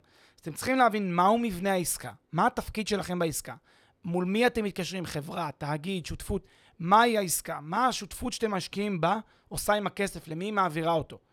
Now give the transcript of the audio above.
אז אתם צריכים להבין מהו מבנה העסקה, מה התפקיד שלכם בעסקה, מול מי אתם מתקשרים, חברה, תאגיד, שותפות, מהי העסקה, מה השותפות שאתם משקיעים בה עושה עם הכסף, למי היא מעבירה אותו,